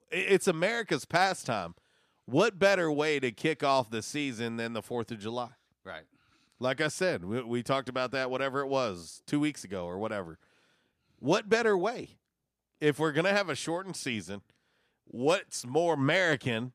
it's America's pastime. What better way to kick off the season than the Fourth of July? Right. Like I said, we, we talked about that, whatever it was, two weeks ago or whatever. What better way, if we're going to have a shortened season, what's more American